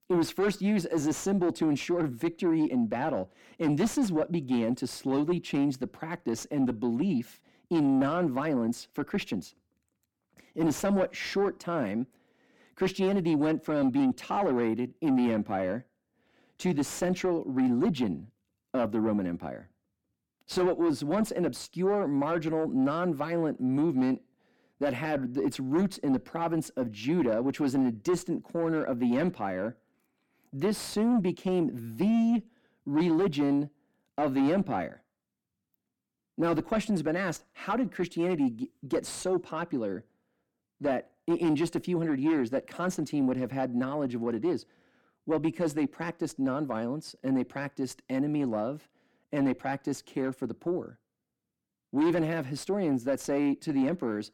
It was first used as a symbol to ensure victory in battle. And this is what began to slowly change the practice and the belief in nonviolence for Christians. In a somewhat short time, Christianity went from being tolerated in the empire to the central religion of the roman empire so it was once an obscure marginal nonviolent movement that had its roots in the province of judah which was in a distant corner of the empire this soon became the religion of the empire now the question has been asked how did christianity get so popular that in just a few hundred years that constantine would have had knowledge of what it is well because they practiced nonviolence and they practiced enemy love and they practiced care for the poor we even have historians that say to the emperors